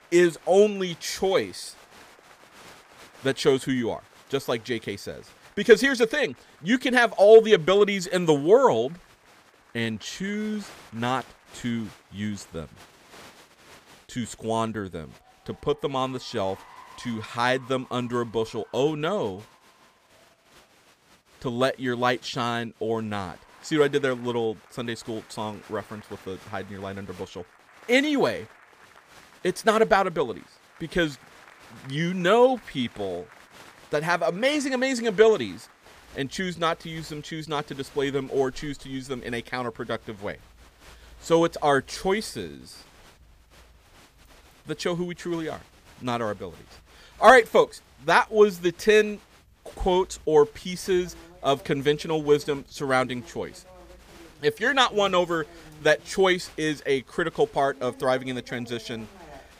is only choice that shows who you are, just like JK says. Because here's the thing you can have all the abilities in the world and choose not to use them, to squander them, to put them on the shelf, to hide them under a bushel. Oh no. To let your light shine or not. See what I did there? Little Sunday school song reference with the hiding your light under a bushel. Anyway, it's not about abilities because you know people that have amazing, amazing abilities and choose not to use them, choose not to display them, or choose to use them in a counterproductive way. So it's our choices that show who we truly are, not our abilities. All right, folks. That was the ten. Quotes or pieces of conventional wisdom surrounding choice. If you're not won over that choice is a critical part of thriving in the transition,